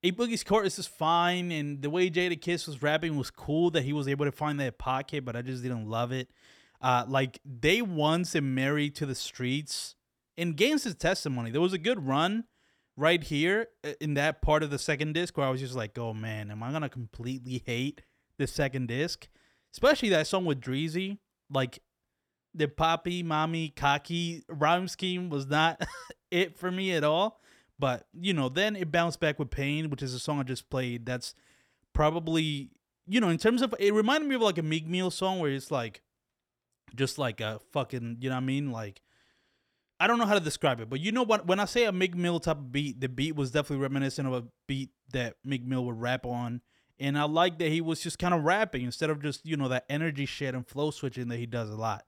a Boogie's Court is fine. And the way Jada Kiss was rapping was cool that he was able to find that pocket, but I just didn't love it. Uh, like, they once married to the streets and gains testimony. There was a good run right here in that part of the second disc where I was just like, oh man, am I going to completely hate the second disc? Especially that song with Dreezy. Like, the poppy, mommy, cocky rhyme scheme was not it for me at all. But, you know, then it bounced back with Pain, which is a song I just played that's probably, you know, in terms of, it reminded me of like a Meek Mill song where it's like, just like a fucking, you know what I mean? Like, I don't know how to describe it, but you know what, when I say a Mig Mill type of beat, the beat was definitely reminiscent of a beat that Meek Mill would rap on. And I liked that he was just kind of rapping instead of just, you know, that energy shit and flow switching that he does a lot.